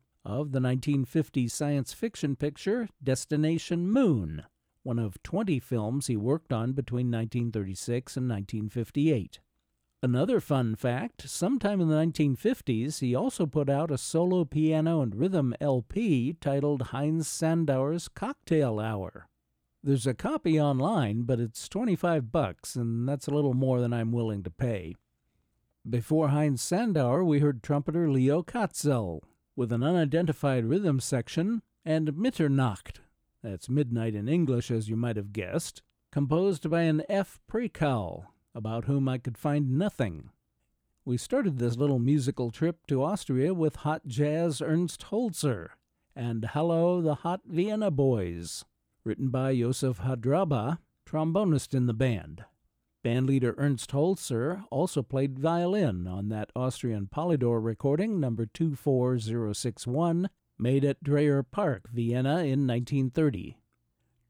of the 1950 science fiction picture Destination Moon, one of 20 films he worked on between 1936 and 1958. Another fun fact, sometime in the 1950s, he also put out a solo piano and rhythm LP titled Heinz Sandauer's Cocktail Hour. There's a copy online, but it's 25 bucks, and that's a little more than I'm willing to pay. Before Heinz Sandauer, we heard trumpeter Leo Katzel, with an unidentified rhythm section, and Mitternacht, that's midnight in English, as you might have guessed, composed by an F. Prekal. About whom I could find nothing. We started this little musical trip to Austria with hot jazz Ernst Holzer and Hello the Hot Vienna Boys, written by Josef Hadraba, trombonist in the band. Bandleader Ernst Holzer also played violin on that Austrian Polydor recording number two four zero six one made at Dreyer Park, Vienna in nineteen thirty.